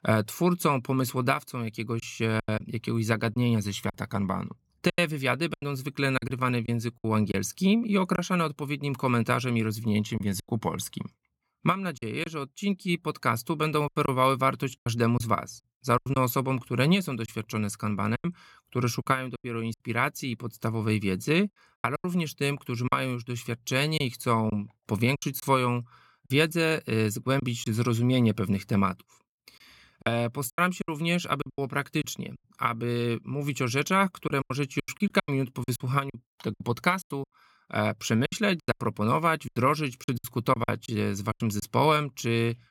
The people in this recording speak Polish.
twórcą, pomysłodawcą jakiegoś, jakiegoś zagadnienia ze świata kanbanu. Te wywiady będą zwykle nagrywane w języku angielskim i okraszane odpowiednim komentarzem i rozwinięciem w języku polskim. Mam nadzieję, że odcinki podcastu będą oferowały wartość każdemu z Was, zarówno osobom, które nie są doświadczone z Kanbanem, które szukają dopiero inspiracji i podstawowej wiedzy, ale również tym, którzy mają już doświadczenie i chcą powiększyć swoją wiedzę, zgłębić zrozumienie pewnych tematów. Postaram się również, aby było praktycznie, aby mówić o rzeczach, które możecie już kilka minut po wysłuchaniu tego podcastu. Przemyśleć, zaproponować, wdrożyć, przedyskutować z Waszym zespołem czy